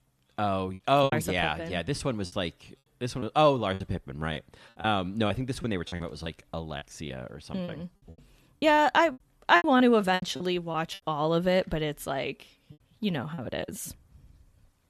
Oh, oh Larza yeah, Pippen. yeah. This one was like this one. was Oh, Larza Pippen, right? Um, no, I think this one they were talking about was like Alexia or something. Mm. Yeah i I want to eventually watch all of it, but it's like, you know how it is.